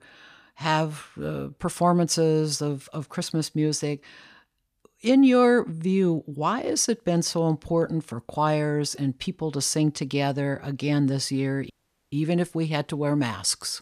have uh, performances of, of christmas music in your view why has it been so important for choirs and people to sing together again this year even if we had to wear masks